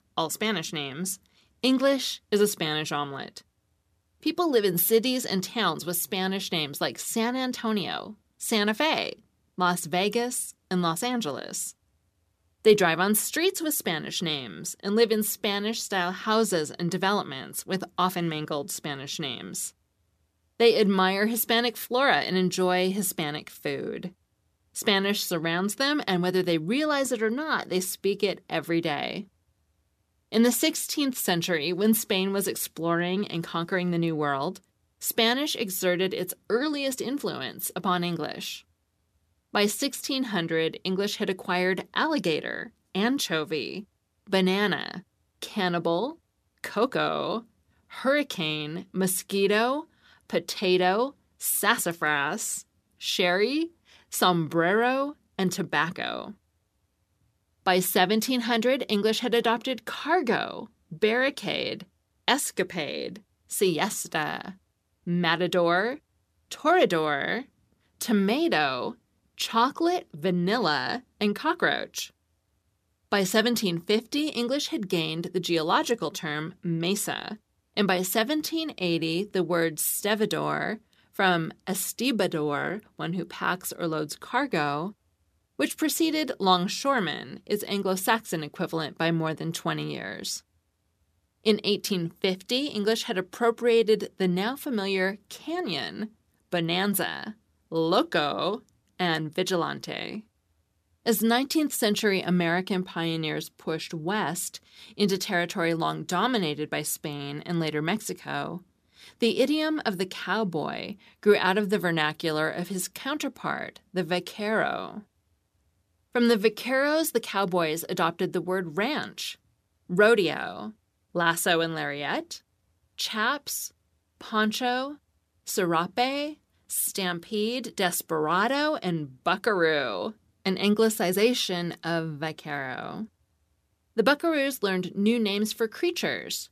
all Spanish names, English is a Spanish omelette. People live in cities and towns with Spanish names like San Antonio, Santa Fe, Las Vegas, and Los Angeles. They drive on streets with Spanish names and live in Spanish-style houses and developments with often mangled Spanish names. They admire Hispanic flora and enjoy Hispanic food. Spanish surrounds them, and whether they realize it or not, they speak it every day. In the 16th century, when Spain was exploring and conquering the New World, Spanish exerted its earliest influence upon English. By sixteen hundred, English had acquired alligator, anchovy, banana, cannibal, cocoa, hurricane, mosquito, potato, sassafras, sherry, sombrero, and tobacco. By seventeen hundred, English had adopted cargo, barricade, escapade, siesta, matador, torador, tomato chocolate vanilla and cockroach by 1750 english had gained the geological term mesa and by 1780 the word stevedore from estibador one who packs or loads cargo which preceded longshoreman is anglo-saxon equivalent by more than twenty years in 1850 english had appropriated the now familiar canyon bonanza loco and vigilante. As 19th century American pioneers pushed west into territory long dominated by Spain and later Mexico, the idiom of the cowboy grew out of the vernacular of his counterpart, the vaquero. From the vaqueros, the cowboys adopted the word ranch, rodeo, lasso and lariat, chaps, poncho, serape. Stampede, desperado, and buckaroo—an Anglicization of vaquero. The buckaroos learned new names for creatures: